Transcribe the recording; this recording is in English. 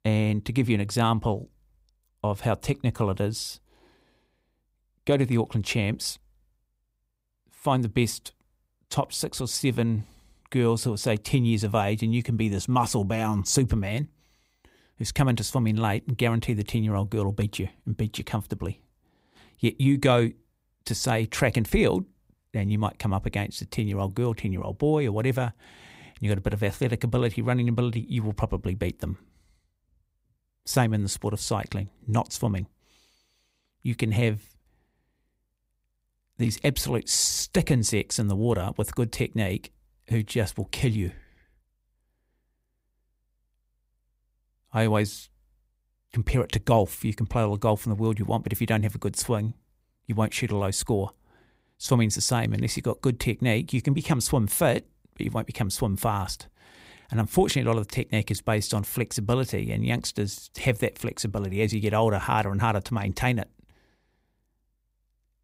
And to give you an example of how technical it is, go to the Auckland Champs, find the best top six or seven girls who are, say, 10 years of age, and you can be this muscle bound Superman who's coming to swimming late and guarantee the 10-year-old girl will beat you and beat you comfortably. yet you go to say track and field, and you might come up against a 10-year-old girl, 10-year-old boy, or whatever, and you've got a bit of athletic ability, running ability, you will probably beat them. same in the sport of cycling, not swimming. you can have these absolute stick-insects in the water with good technique who just will kill you. I always compare it to golf. You can play all the golf in the world you want, but if you don't have a good swing, you won't shoot a low score. Swimming's the same. Unless you've got good technique, you can become swim fit, but you won't become swim fast. And unfortunately, a lot of the technique is based on flexibility. And youngsters have that flexibility as you get older, harder and harder to maintain it.